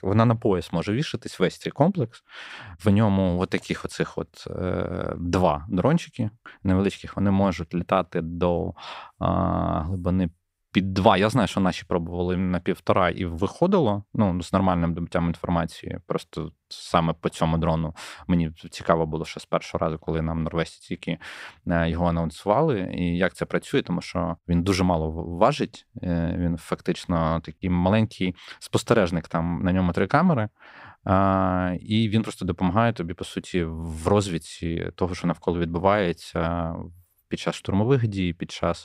вона на пояс може вішитись весь цей комплекс. В ньому от, таких оцих от е, два дрончики, невеличких, вони можуть літати до е, глибини. Під два. Я знаю, що наші пробували на півтора, і виходило ну з нормальним добуттям інформації. Просто саме по цьому дрону мені цікаво було, що з першого разу, коли нам тільки його анонсували. І як це працює, тому що він дуже мало важить, Він фактично такий маленький спостережник, там на ньому три камери, і він просто допомагає тобі. По суті, в розвідці того, що навколо відбувається. Під час штурмових дій, під час